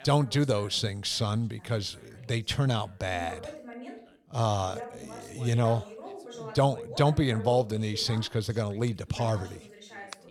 Don't do those things, son, because they turn out bad. Uh, you know, don't don't be involved in these things because they're going to lead to poverty.